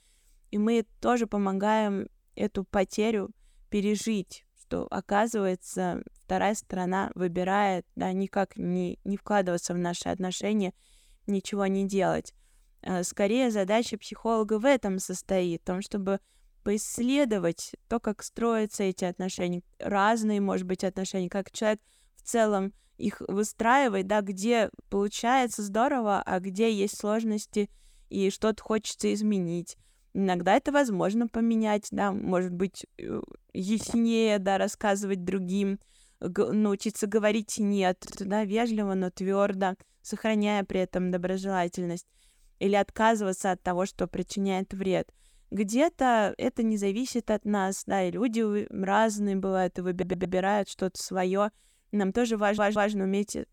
и мы тоже помогаем эту потерю пережить что оказывается, вторая сторона выбирает, да, никак не, не вкладываться в наши отношения, ничего не делать. Скорее, задача психолога в этом состоит в том, чтобы поисследовать то, как строятся эти отношения, разные, может быть, отношения, как человек в целом их выстраивает, да, где получается здорово, а где есть сложности и что-то хочется изменить. Иногда это возможно поменять, да, может быть, яснее, да, рассказывать другим, г- научиться говорить «нет», да, вежливо, но твердо, сохраняя при этом доброжелательность или отказываться от того, что причиняет вред. Где-то это не зависит от нас, да, и люди разные бывают и выбирают что-то свое. Нам тоже важно уметь